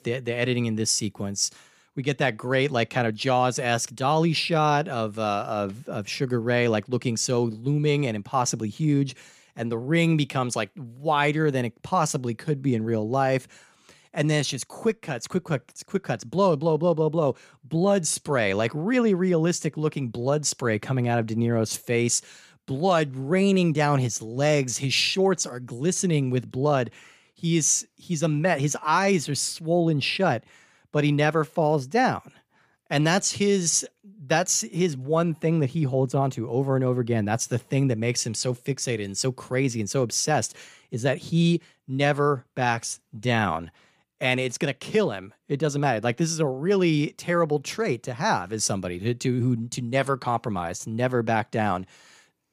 the, the editing in this sequence. We get that great, like kind of Jaws-esque dolly shot of uh of, of Sugar Ray like looking so looming and impossibly huge, and the ring becomes like wider than it possibly could be in real life. And then it's just quick cuts, quick cuts, quick cuts. Blow, blow, blow, blow, blow. Blood spray, like really realistic looking blood spray coming out of De Niro's face. Blood raining down his legs. His shorts are glistening with blood. He's he's a met. His eyes are swollen shut, but he never falls down. And that's his that's his one thing that he holds on to over and over again. That's the thing that makes him so fixated and so crazy and so obsessed. Is that he never backs down. And it's gonna kill him. It doesn't matter. Like this is a really terrible trait to have as somebody to to who, to never compromise, never back down.